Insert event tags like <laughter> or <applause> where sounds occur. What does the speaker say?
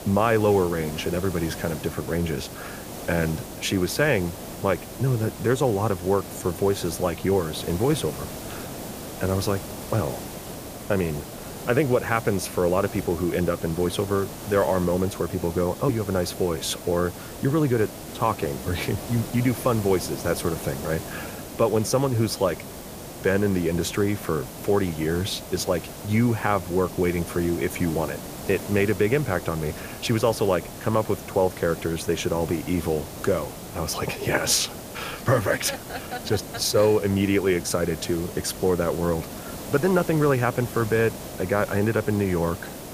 my lower range and everybody's kind of different ranges and she was saying like no there's a lot of work for voices like yours in voiceover and i was like well I mean I think what happens for a lot of people who end up in voiceover there are moments where people go oh you have a nice voice or you're really good at talking or you you do fun voices that sort of thing right but when someone who's like been in the industry for 40 years is like you have work waiting for you if you want it it made a big impact on me she was also like come up with 12 characters they should all be evil go and i was like yes <laughs> perfect just so immediately excited to explore that world but then nothing really happened for a bit i got i ended up in new york